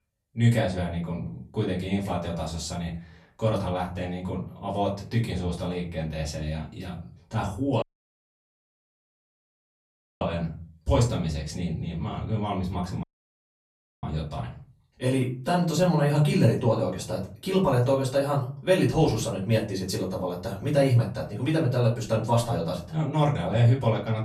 nykäisyä niin kun kuitenkin inflaatiotasossa, niin korothan lähtee niin tykinsuusta avot tykin suusta liikenteeseen ja, ja huolen poistamiseksi, niin, niin mä olen kyllä valmis maksamaan jotain. Eli tämä nyt on semmoinen ihan killerituote oikeastaan, että kilpailijat oikeastaan ihan vellit housussa nyt sit sillä tavalla, että mitä ihmettä, että mitä me tälle pystytään nyt vastaamaan jotain sitten? No Nordealle ja hypolle